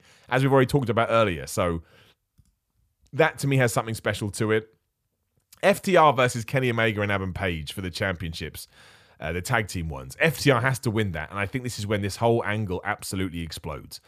as we've already talked about earlier. So that to me has something special to it. FTR versus Kenny Omega and Adam Page for the championships, uh, the tag team ones. FTR has to win that, and I think this is when this whole angle absolutely explodes.